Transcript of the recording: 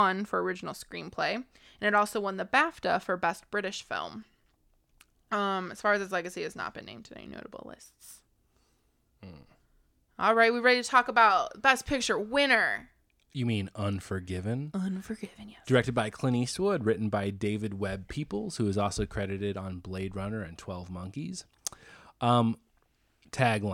one for original screenplay. And it also won the BAFTA for best British film. Um, as far as its legacy has not been named to any notable lists. Mm. all right we're ready to talk about best picture winner you mean unforgiven unforgiven yes. directed by clint eastwood written by david webb peoples who is also credited on blade runner and 12 monkeys um,